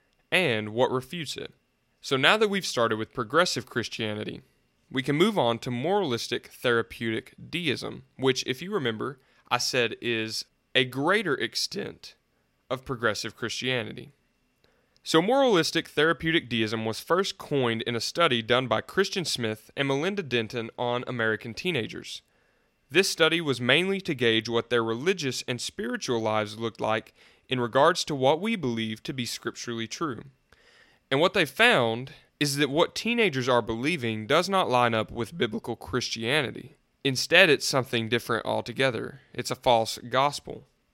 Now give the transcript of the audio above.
and what refutes it. So now that we've started with progressive Christianity, we can move on to moralistic therapeutic deism, which, if you remember, I said is a greater extent of progressive Christianity. So, moralistic therapeutic deism was first coined in a study done by Christian Smith and Melinda Denton on American teenagers. This study was mainly to gauge what their religious and spiritual lives looked like in regards to what we believe to be scripturally true. And what they found. Is that what teenagers are believing does not line up with biblical Christianity. Instead, it's something different altogether. It's a false gospel.